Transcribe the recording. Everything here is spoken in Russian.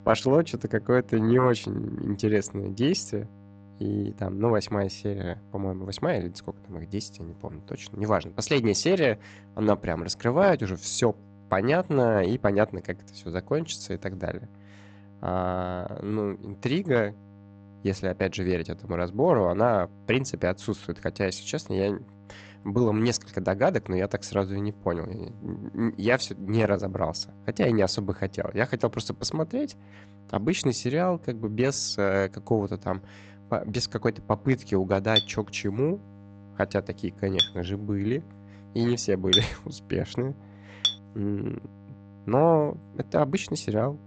пошло, что-то какое-то не очень интересное действие. И там, ну, восьмая серия, по-моему, восьмая, или сколько там их, десять, я не помню, точно. Неважно. Последняя серия, она прям раскрывает, уже все понятно, и понятно, как это все закончится, и так далее. А, ну, интрига, если опять же верить этому разбору, она в принципе отсутствует. Хотя, если честно, я... было несколько догадок, но я так сразу и не понял. Я все не разобрался. Хотя и не особо хотел. Я хотел просто посмотреть обычный сериал, как бы без какого-то там без какой-то попытки угадать, что к чему, хотя такие, конечно же, были, и не все были успешны, но это обычный сериал,